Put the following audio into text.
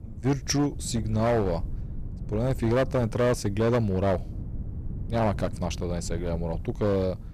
вирчу сигналва в играта не трябва да се гледа морал. Няма как в нашата да не се гледа морал. Тук